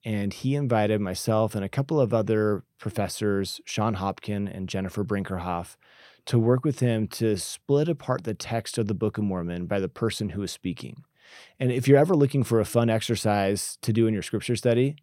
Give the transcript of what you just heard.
and he invited myself and a couple of other professors, Sean Hopkin and Jennifer Brinkerhoff, to work with him to split apart the text of the Book of Mormon by the person who is speaking. And if you're ever looking for a fun exercise to do in your scripture study,